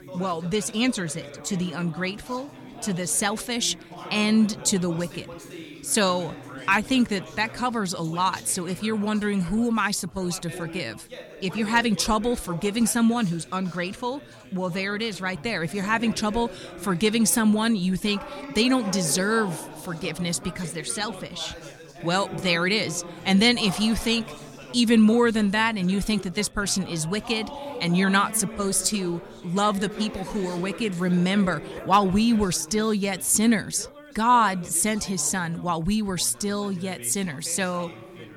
Well, this answers it to the ungrateful, to the selfish, and to the wicked. So I think that that covers a lot. So if you're wondering, who am I supposed to forgive? If you're having trouble forgiving someone who's ungrateful, well, there it is right there. If you're having trouble forgiving someone you think they don't deserve forgiveness because they're selfish, well, there it is. And then if you think, even more than that and you think that this person is wicked and you're not supposed to love the people who are wicked remember while we were still yet sinners god sent his son while we were still yet sinners so